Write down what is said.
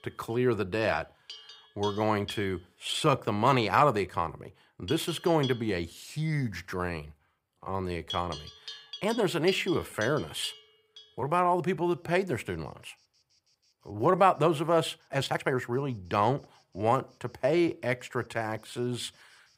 to clear the debt, we're going to suck the money out of the economy. This is going to be a huge drain on the economy. And there's an issue of fairness. What about all the people that paid their student loans? What about those of us as taxpayers really don't want to pay extra taxes